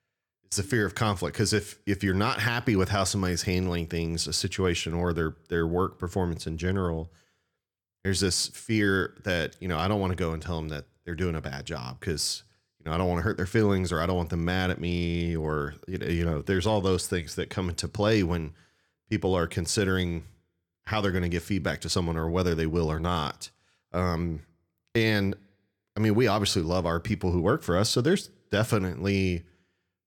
It's the fear of conflict because if if you're not happy with how somebody's handling things, a situation or their their work performance in general, there's this fear that you know I don't want to go and tell them that they're doing a bad job because. You know, i don't want to hurt their feelings or i don't want them mad at me or you know, you know there's all those things that come into play when people are considering how they're going to give feedback to someone or whether they will or not um, and i mean we obviously love our people who work for us so there's definitely